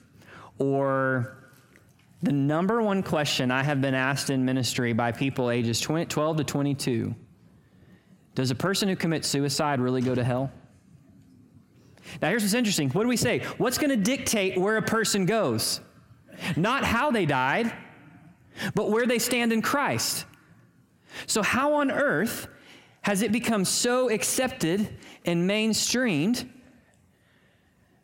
Or the number one question I have been asked in ministry by people ages 12 to 22 Does a person who commits suicide really go to hell? Now, here's what's interesting what do we say? What's going to dictate where a person goes? Not how they died. But where they stand in Christ. So, how on earth has it become so accepted and mainstreamed